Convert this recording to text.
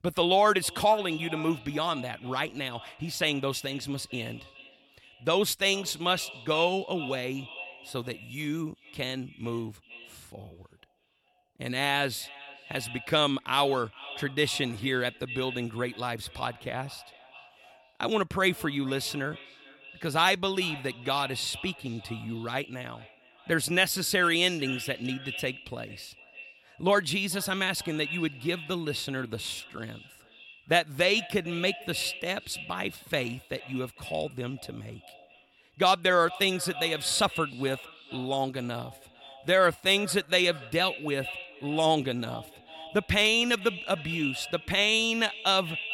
But the Lord is calling you to move beyond that right now. He's saying those things must end, those things must go away so that you can move forward. And as has become our tradition here at the Building Great Lives podcast, I want to pray for you, listener, because I believe that God is speaking to you right now. There's necessary endings that need to take place. Lord Jesus, I'm asking that you would give the listener the strength that they could make the steps by faith that you have called them to make. God, there are things that they have suffered with long enough. There are things that they have dealt with long enough. The pain of the abuse, the pain of